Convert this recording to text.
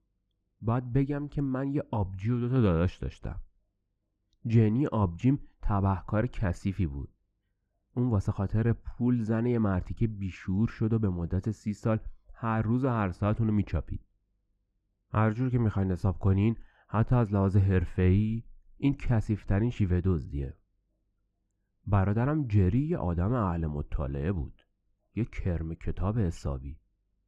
باید بگم که من یه آبجی و دوتا داداش داشتم جنی آبجیم تبهکار کثیفی بود اون واسه خاطر پول زنه یه مردی که بیشور شد و به مدت سی سال هر روز و هر ساعت رو میچاپید هر جور که میخواین حساب کنین حتی از لحاظ حرفه ای این کسیفترین شیوه دزدیه برادرم جری یه آدم اهل مطالعه بود یه کرم کتاب